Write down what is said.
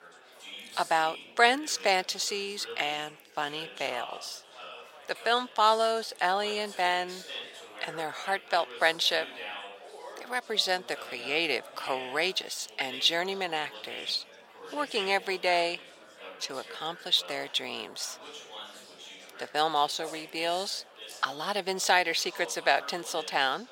about friends' fantasies and funny fails. The film follows Ellie and Ben and their heartfelt friendship. They represent the creative, courageous, and journeyman actors working every day to accomplish their dreams. The film also reveals a lot of insider secrets about tinsel town